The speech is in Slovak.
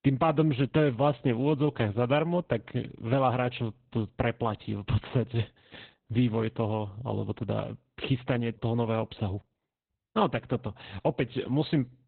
Tým pádom, že to je vlastne v úvodzovkách zadarmo, tak veľa hráčov to preplatí v podstate. Vývoj toho, alebo teda chystanie toho nového obsahu. No tak toto. Opäť musím